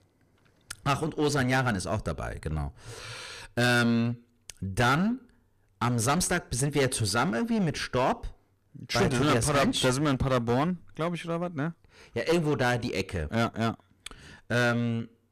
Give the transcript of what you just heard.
Ach, und Osan Jaran ist auch dabei, genau. Ähm, dann am Samstag sind wir ja zusammen irgendwie mit Storb. Da, Pader- da sind wir in Paderborn, glaube ich, oder was, ne? Ja, irgendwo da die Ecke. Ja, ja. Ähm,